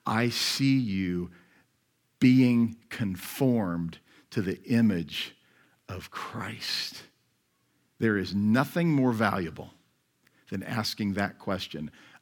I see you being conformed to the image of Christ? There is nothing more valuable than asking that question.